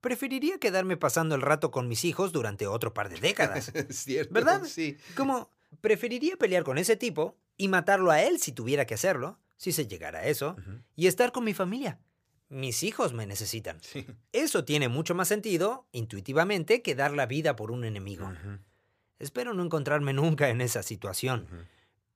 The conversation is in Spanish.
preferiría quedarme pasando el rato con mis hijos durante otro par de décadas. ¿Es cierto? ¿Verdad? Sí. Como, preferiría pelear con ese tipo y matarlo a él si tuviera que hacerlo si se llegara a eso, uh-huh. y estar con mi familia. Mis hijos me necesitan. Sí. Eso tiene mucho más sentido, intuitivamente, que dar la vida por un enemigo. Uh-huh. Espero no encontrarme nunca en esa situación. Uh-huh.